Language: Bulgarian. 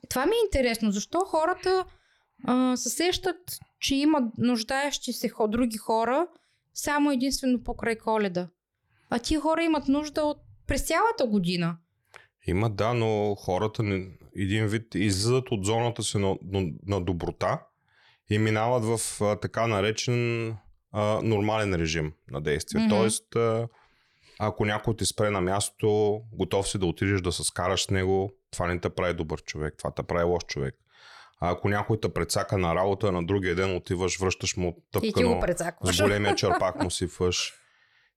Това ми е интересно. Защо хората се сещат, че имат нуждащи се от хор, други хора, само единствено покрай коледа? А ти хора имат нужда от... през цялата година. Има, да, но хората, един вид излизат от зоната си на, на, на доброта и минават в така наречен а, нормален режим на действие. Mm-hmm. Тоест, ако някой ти спре на място, готов си да отидеш да се скараш с него, това не те прави добър човек, това те прави лош човек. А ако някой те прецака на работа на другия ден отиваш, връщаш му тъпкано, и ти го с големия черпак му си фъш.